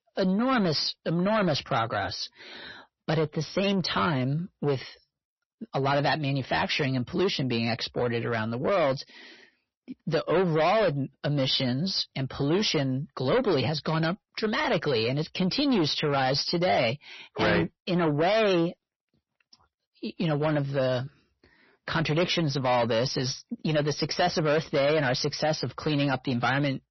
enormous enormous progress but at the same time with a lot of that manufacturing and pollution being exported around the world the overall emissions and pollution globally has gone up dramatically and it continues to rise today Great. and in a way you know one of the contradictions of all this is you know the success of earth day and our success of cleaning up the environment